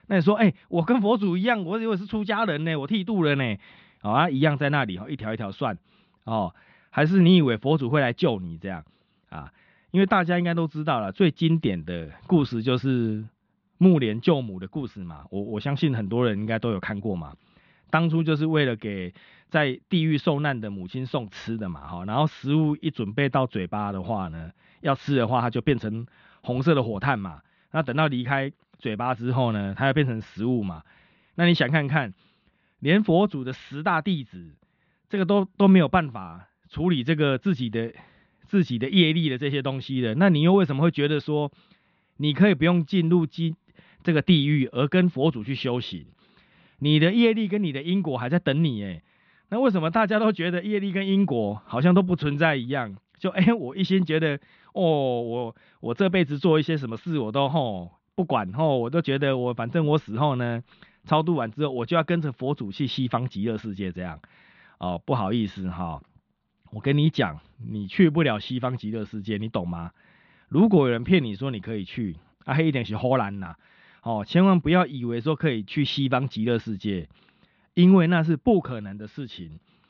那你说、欸，我跟佛祖一样，我以为是出家人呢，我剃度了呢，啊、哦，他一样在那里一条一条算哦。还是你以为佛祖会来救你这样啊？因为大家应该都知道了，最经典的故事就是木莲救母的故事嘛。我我相信很多人应该都有看过嘛。当初就是为了给在地狱受难的母亲送吃的嘛，哈。然后食物一准备到嘴巴的话呢，要吃的话，它就变成红色的火炭嘛。那等到离开嘴巴之后呢，它就变成食物嘛。那你想看看，连佛祖的十大弟子，这个都都没有办法。处理这个自己的、自己的业力的这些东西的，那你又为什么会觉得说，你可以不用进入今这个地狱，而跟佛祖去修行？你的业力跟你的因果还在等你哎、欸。那为什么大家都觉得业力跟因果好像都不存在一样？就哎、欸，我一心觉得哦，我我这辈子做一些什么事我都吼、哦、不管吼、哦，我都觉得我反正我死后呢，超度完之后我就要跟着佛祖去西方极乐世界这样哦。不好意思哈。哦我跟你讲，你去不了西方极乐世界，你懂吗？如果有人骗你说你可以去，啊，黑一点是荷兰呐，哦，千万不要以为说可以去西方极乐世界，因为那是不可能的事情